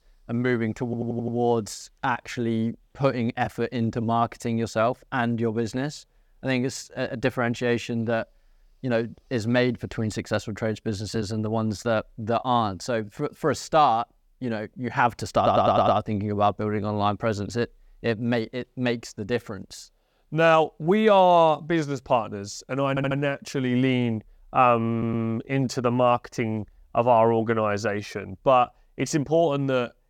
and moving towards actually putting effort into marketing yourself and your business, I think it's a differentiation that you know is made between successful trades businesses and the ones that that aren't so for, for a start, you know you have to start thinking about building online presence it it may it makes the difference now we are business partners, and I naturally lean um, into the marketing of our organization, but it's important that